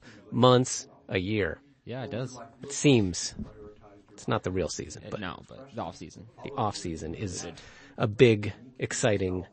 months a year yeah it does it seems it's not the real season it, but no but the offseason the offseason is a big exciting